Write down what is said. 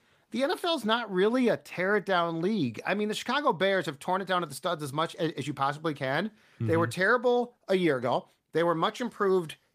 the NFL's not really a tear it down league. I mean, the Chicago Bears have torn it down at the studs as much as, as you possibly can. Mm-hmm. They were terrible a year ago, they were much improved